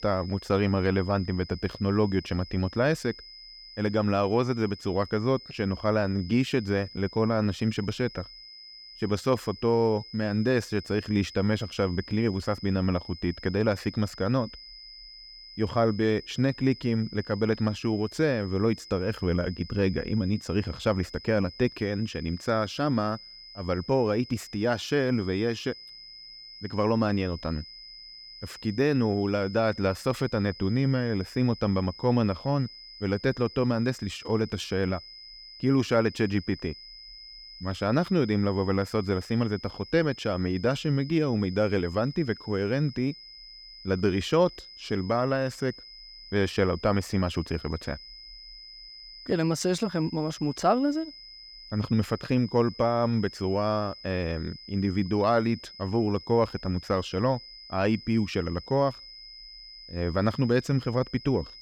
המוצרים הרלוונטיים ואת הטכנולוגיות שמתאימות לעסק, אלא גם לארוז את זה בצורה כזאת שנוכל להנגיש את זה לכל האנשים שבשטח. שבסוף אותו מהנדס שצריך להשתמש עכשיו בכלי מבוסס בינה מלאכותית כדי להסיק מסקנות, יוכל בשני קליקים לקבל את מה שהוא רוצה ולא יצטרך ולהגיד, רגע, אם אני צריך עכשיו להסתכל על התקן שנמצא שמה, אבל פה ראיתי סטייה של ויש... זה כבר לא מעניין אותנו. תפקידנו הוא לדעת לאסוף את הנתונים האלה, לשים אותם במקום הנכון, ולתת לאותו מהנדס לשאול את השאלה. כאילו הוא שאל את ChatGPT. מה שאנחנו יודעים לבוא ולעשות זה לשים על זה את החותמת שהמידע שמגיע הוא מידע רלוונטי וקוהרנטי לדרישות של בעל העסק ושל אותה משימה שהוא צריך לבצע. כן, למעשה יש לכם ממש מוצר לזה? אנחנו מפתחים כל פעם בצורה אה, אינדיבידואלית עבור לקוח את המוצר שלו, ה-IP הוא של הלקוח, אה, ואנחנו בעצם חברת פיתוח.